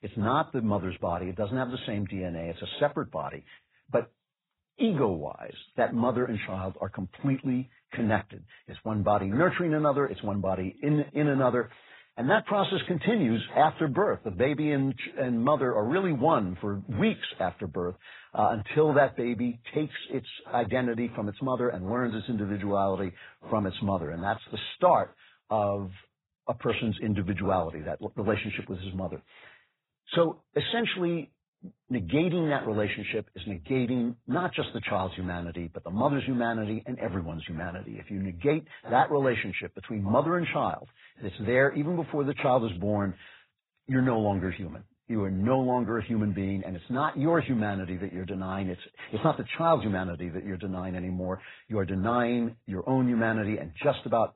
it's not the mother's body, it doesn't have the same DNA, it's a separate body. but Ego wise, that mother and child are completely connected. It's one body nurturing another, it's one body in, in another. And that process continues after birth. The baby and, and mother are really one for weeks after birth uh, until that baby takes its identity from its mother and learns its individuality from its mother. And that's the start of a person's individuality, that l- relationship with his mother. So essentially, Negating that relationship is negating not just the child's humanity, but the mother's humanity and everyone's humanity. If you negate that relationship between mother and child that's there even before the child is born, you're no longer human. You are no longer a human being, and it's not your humanity that you're denying. It's it's not the child's humanity that you're denying anymore. You are denying your own humanity and just about